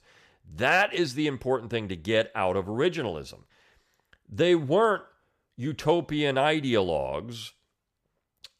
That is the important thing to get out of originalism. They weren't. Utopian ideologues,